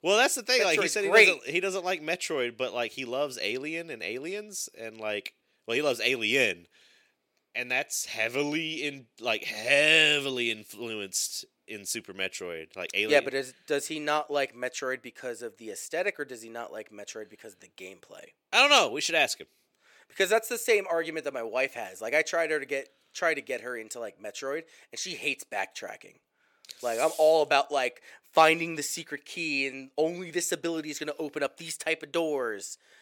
Well, that's the thing. Like, he said he doesn't, he doesn't like Metroid, but like he loves Alien and Aliens and like well, he loves Alien, and that's heavily in like heavily influenced. In Super Metroid, like Alien. Yeah, but is, does he not like Metroid because of the aesthetic, or does he not like Metroid because of the gameplay? I don't know. We should ask him, because that's the same argument that my wife has. Like, I tried her to get try to get her into like Metroid, and she hates backtracking. Like, I'm all about like finding the secret key, and only this ability is going to open up these type of doors.